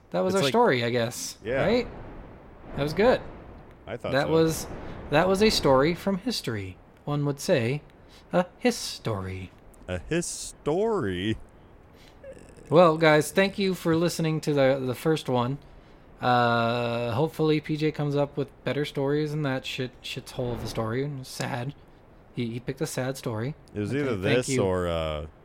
that was it's our like, story, I guess. Yeah. Right? That was good. I thought that so. That was that was a story from history, one would say. A his-story. A history? Well, guys, thank you for listening to the the first one. Uh, hopefully, PJ comes up with better stories, and that Shit, shit's whole of a story. Sad, he, he picked a sad story. It was okay, either this or uh,